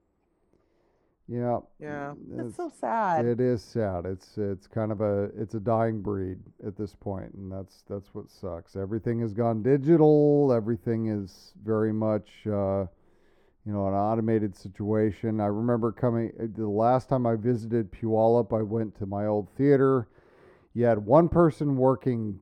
Yeah. It's, it's so sad. It is sad. It's it's kind of a it's a dying breed at this point, and that's that's what sucks. Everything has gone digital, everything is very much uh, you know an automated situation i remember coming the last time i visited puyallup i went to my old theater you had one person working